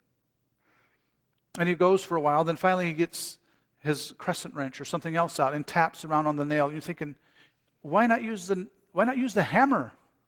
And he goes for a while, then finally he gets his crescent wrench or something else out, and taps around on the nail. And you're thinking, why not use the, why not use the hammer